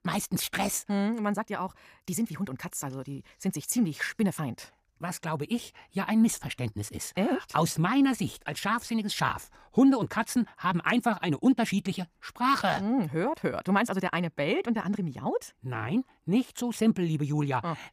meistens Stress. Hm, man sagt ja auch, die sind wie Hund und Katz, also die sind sich ziemlich spinnefeind. Was, glaube ich, ja ein Missverständnis ist. Echt? Aus meiner Sicht als scharfsinniges Schaf, Hunde und Katzen haben einfach eine unterschiedliche Sprache. Hm, hört, hört. Du meinst also der eine bellt und der andere miaut? Nein, nicht so simpel, liebe Julia. Oh.